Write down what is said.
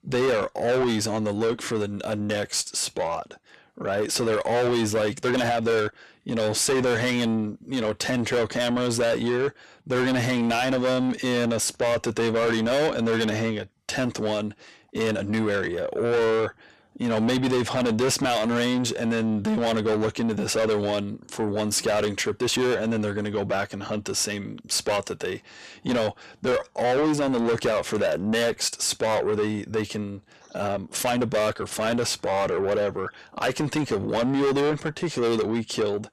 they are always on the look for the a next spot, right? So they're always like they're gonna have their, you know say they're hanging you know 10 trail cameras that year they're going to hang nine of them in a spot that they've already know and they're going to hang a 10th one in a new area or you know maybe they've hunted this mountain range and then they want to go look into this other one for one scouting trip this year and then they're going to go back and hunt the same spot that they you know they're always on the lookout for that next spot where they they can um, find a buck or find a spot or whatever i can think of one mule deer in particular that we killed